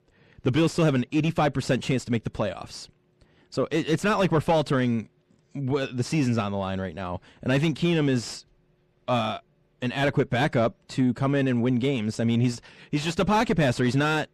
the Bills still have an eighty five percent chance to make the playoffs. So it, it's not like we're faltering. Wh- the season's on the line right now, and I think Keenum is uh, an adequate backup to come in and win games. I mean he's he's just a pocket passer. He's not